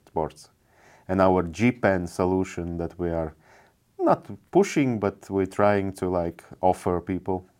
ports, and our Pen solution that we are not pushing, but we're trying to like offer people?